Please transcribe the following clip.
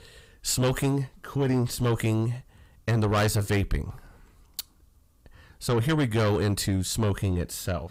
smoking Quitting smoking and the rise of vaping. So here we go into smoking